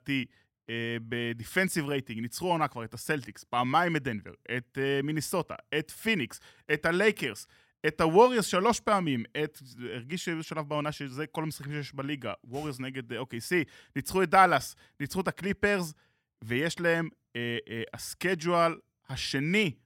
אה, בדיפנסיב רייטינג, ניצחו עונה כבר את הסלטיקס, פעמיים מדנבר, את דנבר, אה, את מיניסוטה, את פיניקס, את הלייקרס. את הווריאס שלוש פעמים, את... הרגיש הרגישו שלב בעונה שזה כל המשחקים שיש בליגה, ווריאס נגד אוקי-סי, ניצחו את דאלאס, ניצחו את הקליפרס, ויש להם הסקיידואל אה, אה, השני